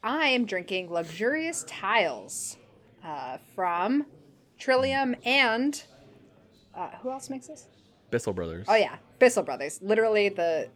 I'm drinking Luxurious Tiles uh, from. Trillium and uh, who else makes this? Bissell Brothers. Oh yeah, Bissell Brothers. Literally, the